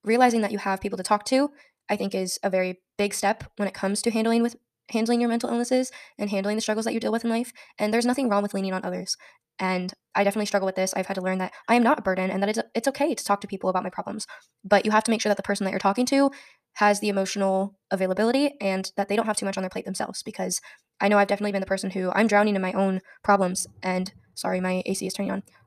realizing that you have people to talk to i think is a very big step when it comes to handling with handling your mental illnesses and handling the struggles that you deal with in life and there's nothing wrong with leaning on others and i definitely struggle with this i've had to learn that i am not a burden and that it's it's okay to talk to people about my problems but you have to make sure that the person that you're talking to has the emotional Availability and that they don't have too much on their plate themselves because I know I've definitely been the person who I'm drowning in my own problems. And sorry, my AC is turning on,